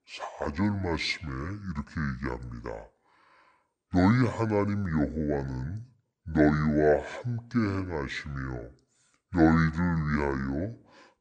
234절 말씀에 이렇게 얘기합니다. 너희 하나님 여호와는 너희와 함께 행하시며 너희를 위하여